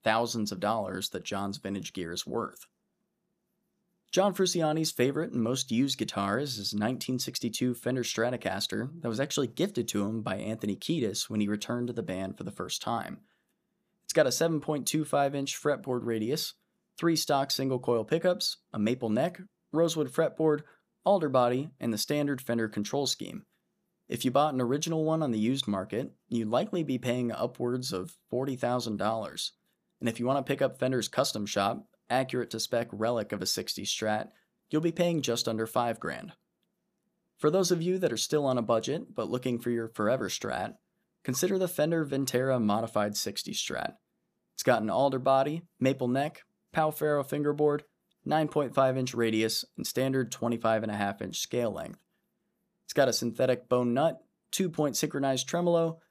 thousands of dollars that John's vintage gear is worth. John Frusciante's favorite and most used guitar is his 1962 Fender Stratocaster that was actually gifted to him by Anthony Kiedis when he returned to the band for the first time. It's got a 7.25-inch fretboard radius, three stock single coil pickups, a maple neck, rosewood fretboard, alder body, and the standard Fender control scheme. If you bought an original one on the used market, you'd likely be paying upwards of $40,000. And if you want to pick up Fender's Custom Shop, accurate to spec, relic of a '60 Strat, you'll be paying just under five grand. For those of you that are still on a budget but looking for your forever Strat, consider the Fender Ventura Modified '60 Strat. It's got an alder body, maple neck, pau ferro fingerboard, 9.5-inch radius, and standard 25.5-inch scale length. It's got a synthetic bone nut, two point synchronized tremolo,